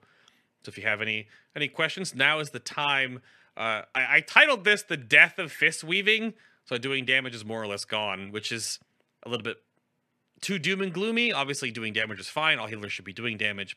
So if you have any any questions, now is the time. Uh, I, I titled this the death of fist weaving, so doing damage is more or less gone, which is. A little bit too doom and gloomy. Obviously, doing damage is fine. All healers should be doing damage,